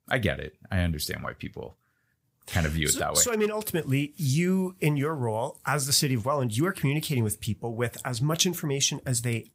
I get it. I understand why people kind of view it so, that way. So I mean ultimately you in your role as the city of Welland, you are communicating with people with as much information as they